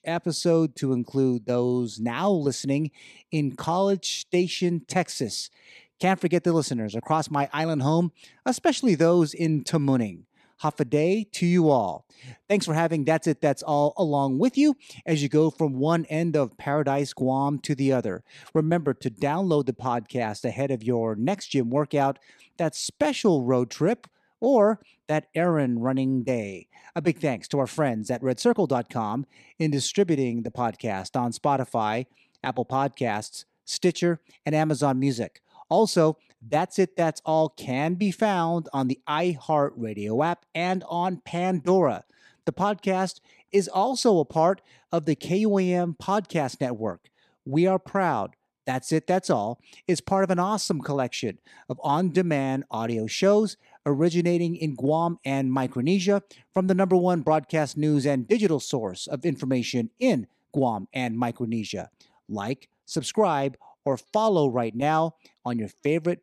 episode to include those now listening in College Station, Texas. Can't forget the listeners across my island home, especially those in Tamuning. Half a day to you all. Thanks for having That's It That's All along with you as you go from one end of Paradise Guam to the other. Remember to download the podcast ahead of your next gym workout, that special road trip, or that errand running day. A big thanks to our friends at redcircle.com in distributing the podcast on Spotify, Apple Podcasts, Stitcher, and Amazon Music. Also, that's it. That's all can be found on the iHeart Radio app and on Pandora. The podcast is also a part of the KUAM Podcast Network. We are proud. That's it. That's all is part of an awesome collection of on-demand audio shows originating in Guam and Micronesia from the number one broadcast news and digital source of information in Guam and Micronesia. Like, subscribe. Or follow right now on your favorite